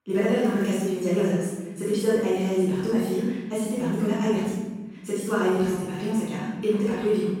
Les Baladeurs est un podcast du média Les Others, cet épisode a été réalisé par Thomas Fir, assisté par Nicolas Alberti. Cette histoire a été présentée par Clément Saccar et montée par Chloé vibo